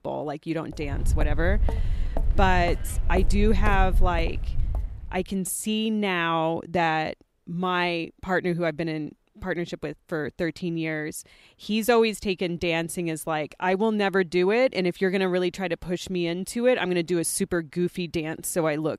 like, you don't dance, whatever. But I do have, like, I can see now that my partner, who I've been in partnership with for 13 years, he's always taken dancing as like, I will never do it. And if you're going to really try to push me into it, I'm going to do a super goofy dance so I